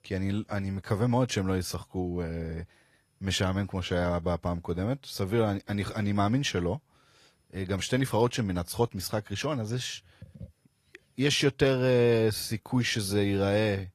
כי אני, אני מקווה מאוד שהם לא ישחקו אה, משעמם כמו שהיה בפעם קודמת. סביר, אני, אני, אני מאמין שלא. אה, גם שתי נבחרות שמנצחות משחק ראשון, אז יש... יש יותר uh, סיכוי שזה ייראה